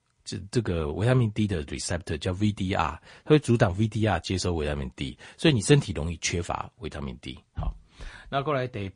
这这个维他命 D 的 receptor 叫 VDR，它会阻挡 VDR 接收维他命 D，所以你身体容易缺乏维他命 D。好，那过来得